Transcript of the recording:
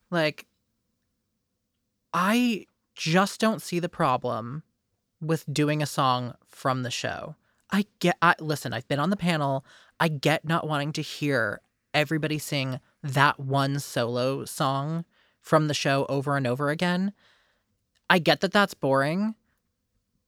like, I just don't see the problem. With doing a song from the show. I get, I, listen, I've been on the panel. I get not wanting to hear everybody sing that one solo song from the show over and over again. I get that that's boring,